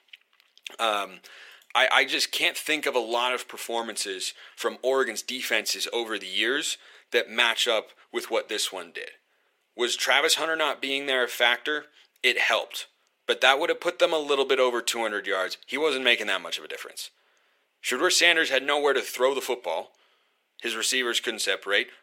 Um, I I just can't think of a lot of performances from Oregon's defenses over the years that match up with what this one did. Was Travis Hunter not being there a factor? It helped. But that would have put them a little bit over 200 yards. He wasn't making that much of a difference. Shoulder Sanders had nowhere to throw the football. His receivers couldn't separate.